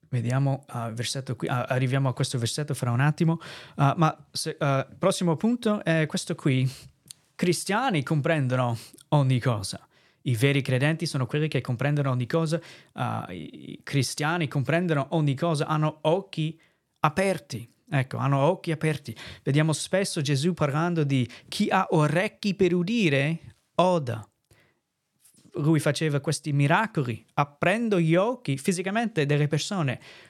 vediamo il versetto qui, arriviamo a questo versetto fra un attimo. Ma il prossimo punto è questo qui: cristiani comprendono ogni cosa. I veri credenti sono quelli che comprendono ogni cosa, uh, i cristiani comprendono ogni cosa, hanno occhi aperti, ecco, hanno occhi aperti. Vediamo spesso Gesù parlando di chi ha orecchi per udire, oda. Lui faceva questi miracoli aprendo gli occhi fisicamente delle persone,